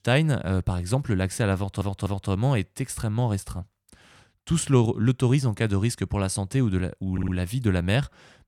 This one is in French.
euh, par exemple, l'accès à l'avortement est extrêmement restreint. Tous l'autorisent en cas de risque pour la santé ou, de la, ou la vie de la mère,